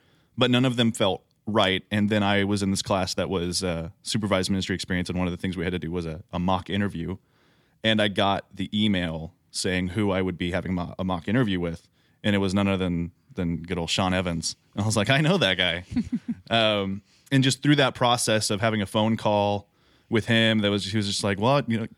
but none of them felt Right, and then I was in this class that was uh, supervised ministry experience, and one of the things we had to do was a, a mock interview, and I got the email saying who I would be having mo- a mock interview with, and it was none other than, than good old Sean Evans, and I was like, I know that guy, um, and just through that process of having a phone call with him, that was just, he was just like, well, you know,